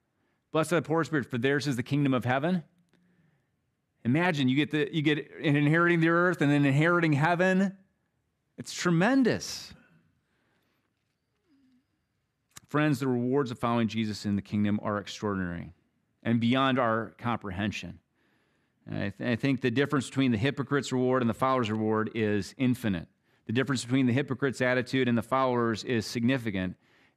Blessed are the poor in spirit, for theirs is the kingdom of heaven. Imagine you get the, you get inheriting the earth and then inheriting heaven. It's tremendous friends the rewards of following jesus in the kingdom are extraordinary and beyond our comprehension I, th- I think the difference between the hypocrite's reward and the follower's reward is infinite the difference between the hypocrite's attitude and the follower's is significant